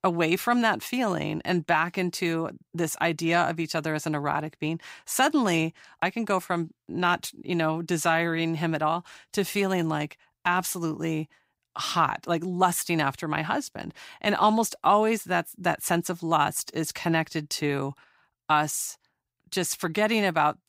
away from that feeling and back into this idea of each other as an erotic being, suddenly I can go from not you know desiring him at all to feeling like absolutely hot like lusting after my husband and almost always that that sense of lust is connected to us just forgetting about